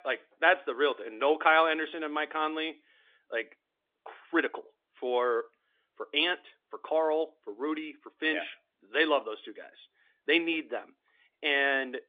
Like that's the real thing. No, Kyle Anderson and Mike Conley, like critical for for Ant, for Carl, for Rudy, for Finch. Yeah. They love those two guys. They need them, and